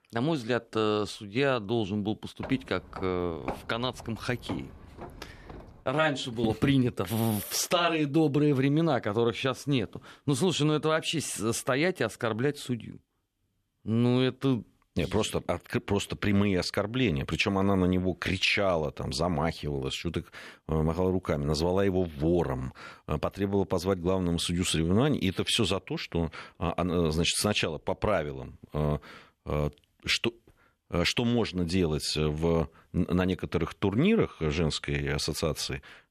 На мой взгляд, судья должен был поступить как в канадском хоккее. Раньше было принято в старые добрые времена, которых сейчас нету. Ну, слушай, ну это вообще стоять и оскорблять судью. Ну, это... Нет, просто, просто прямые оскорбления. Причем она на него кричала, там, замахивалась, что-то махала руками, назвала его вором, потребовала позвать главному судью соревнований. И это все за то, что она, значит, сначала по правилам что, что можно делать в, на некоторых турнирах женской ассоциации,